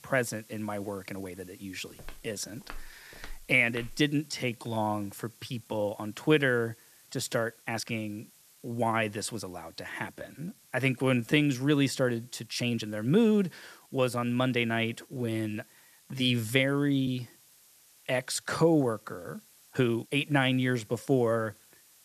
present in my work in a way that it usually isn't. And it didn't take long for people on Twitter to start asking. Why this was allowed to happen? I think when things really started to change in their mood was on Monday night when the very ex coworker who eight nine years before